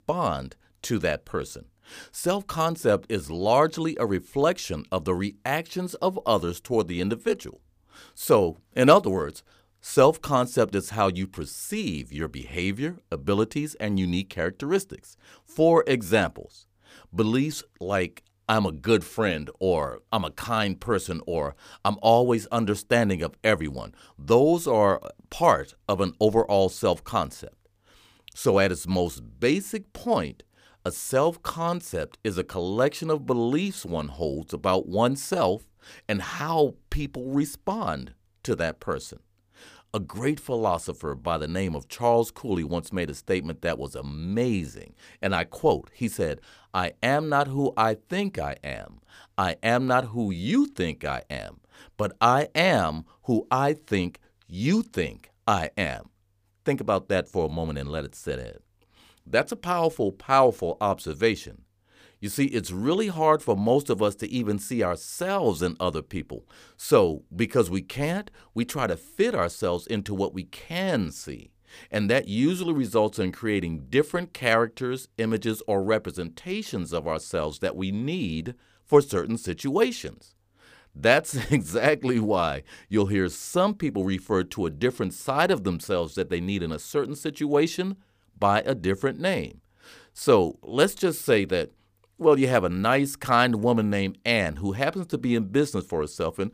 to that person. Self concept is largely a reflection of the reactions of others toward the individual. So, in other words, Self-concept is how you perceive your behavior, abilities, and unique characteristics. For examples, beliefs like I'm a good friend or I'm a kind person or I'm always understanding of everyone, those are part of an overall self-concept. So at its most basic point, a self-concept is a collection of beliefs one holds about oneself and how people respond to that person a great philosopher by the name of Charles Cooley once made a statement that was amazing and I quote he said I am not who I think I am I am not who you think I am but I am who I think you think I am think about that for a moment and let it sit in that's a powerful powerful observation you see, it's really hard for most of us to even see ourselves in other people. So, because we can't, we try to fit ourselves into what we can see. And that usually results in creating different characters, images, or representations of ourselves that we need for certain situations. That's exactly why you'll hear some people refer to a different side of themselves that they need in a certain situation by a different name. So, let's just say that. Well, you have a nice kind woman named Anne who happens to be in business for herself and